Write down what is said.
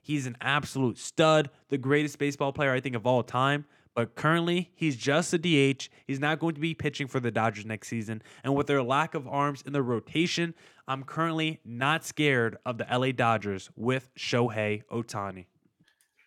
He's an absolute stud, the greatest baseball player, I think, of all time. But currently, he's just a DH. He's not going to be pitching for the Dodgers next season. And with their lack of arms in the rotation, I'm currently not scared of the LA Dodgers with Shohei Otani.